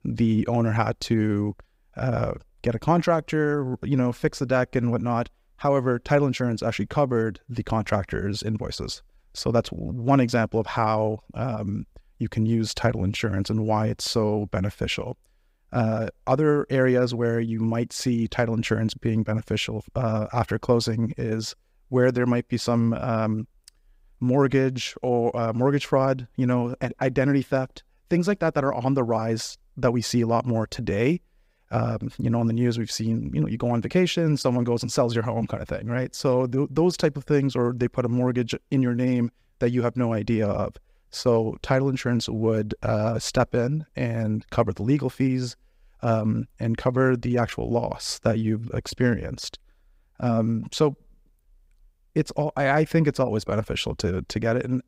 The owner had to uh, get a contractor, you know, fix the deck and whatnot however title insurance actually covered the contractors invoices so that's one example of how um, you can use title insurance and why it's so beneficial uh, other areas where you might see title insurance being beneficial uh, after closing is where there might be some um, mortgage or uh, mortgage fraud you know identity theft things like that that are on the rise that we see a lot more today um, you know on the news we've seen, you know, you go on vacation, someone goes and sells your home kind of thing, right? So th- those type of things or they put a mortgage in your name that you have no idea of. So title insurance would uh, step in and cover the legal fees um, and cover the actual loss that you've experienced. Um, so it's all I, I think it's always beneficial to to get it. And